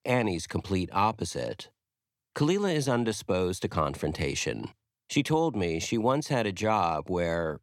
Annie's complete opposite. Kalila is undisposed to confrontation. She told me she once had a job where,